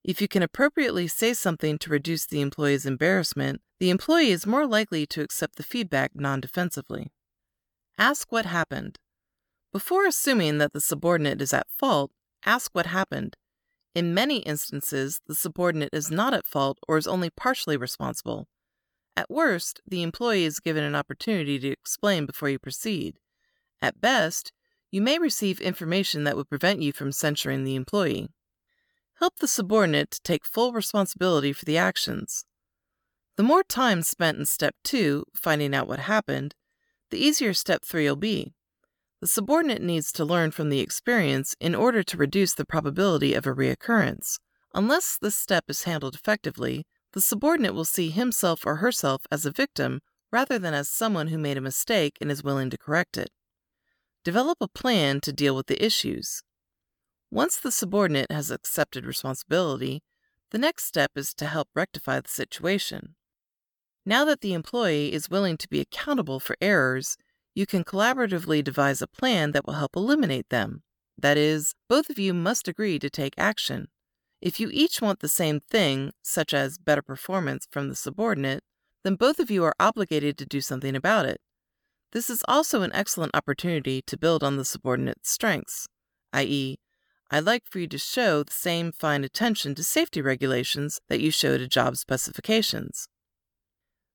If you can appropriately say something to reduce the employee's embarrassment, the employee is more likely to accept the feedback non defensively. Ask what happened. Before assuming that the subordinate is at fault, ask what happened. In many instances, the subordinate is not at fault or is only partially responsible. At worst, the employee is given an opportunity to explain before you proceed. At best, you may receive information that would prevent you from censuring the employee. Help the subordinate to take full responsibility for the actions. The more time spent in step two, finding out what happened, the easier step three will be. The subordinate needs to learn from the experience in order to reduce the probability of a reoccurrence. Unless this step is handled effectively, the subordinate will see himself or herself as a victim rather than as someone who made a mistake and is willing to correct it. Develop a plan to deal with the issues. Once the subordinate has accepted responsibility, the next step is to help rectify the situation. Now that the employee is willing to be accountable for errors, you can collaboratively devise a plan that will help eliminate them. That is, both of you must agree to take action. If you each want the same thing, such as better performance from the subordinate, then both of you are obligated to do something about it. This is also an excellent opportunity to build on the subordinate's strengths, i.e., I'd like for you to show the same fine attention to safety regulations that you show to job specifications.